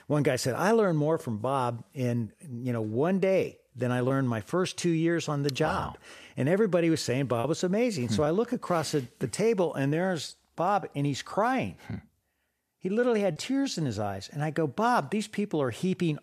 one guy said i learned more from bob in you know one day then i learned my first 2 years on the job wow. and everybody was saying bob was amazing hmm. so i look across at the, the table and there's bob and he's crying hmm. he literally had tears in his eyes and i go bob these people are heaping